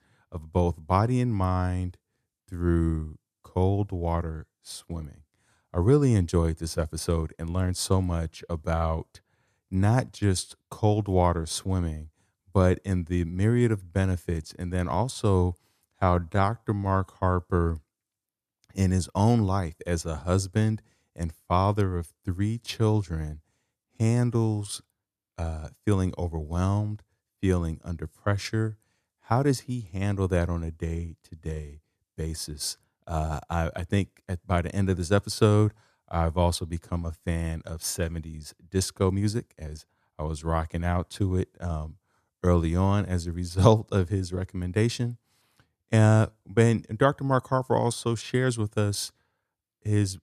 of both body and mind through cold water swimming. I really enjoyed this episode and learned so much about. Not just cold water swimming, but in the myriad of benefits, and then also how Dr. Mark Harper, in his own life as a husband and father of three children, handles uh, feeling overwhelmed, feeling under pressure. How does he handle that on a day to day basis? Uh, I, I think at, by the end of this episode, I've also become a fan of '70s disco music as I was rocking out to it um, early on, as a result of his recommendation. Uh, and Dr. Mark Harper also shares with us his